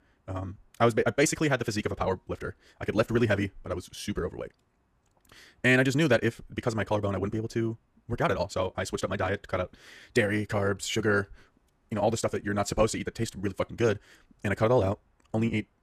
Um, I was ba- I basically had the physique of a power lifter. I could lift really heavy, but I was super overweight. And I just knew that if because of my collarbone, I wouldn't be able to work out at all, so I switched up my diet to cut out dairy carbs, sugar, you know all the stuff that you're not supposed to eat that taste really fucking good, and I cut it all out, only ate